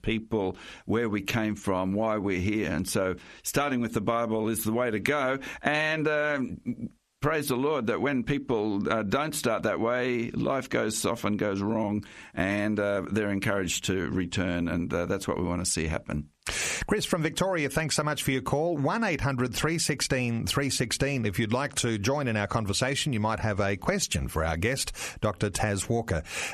people, where we came from, why we're here. And so starting with the bible is the way to go and uh, praise the lord that when people uh, don't start that way life goes often goes wrong and uh, they're encouraged to return and uh, that's what we want to see happen Chris from Victoria, thanks so much for your call. 1 800 316 316. If you'd like to join in our conversation, you might have a question for our guest, Dr. Taz Walker.